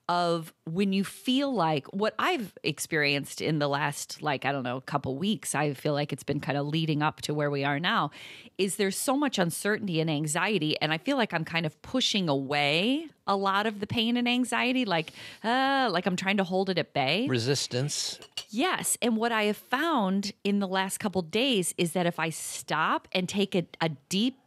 of when you feel like what i've experienced in the last like i don't know a couple of weeks i feel like it's been kind of leading up to where we are now is there's so much uncertainty and anxiety and i feel like i'm kind of pushing away a lot of the pain and anxiety like uh like i'm trying to hold it at bay. resistance yes and what i have found in the last couple of days is that if i stop and take a, a deep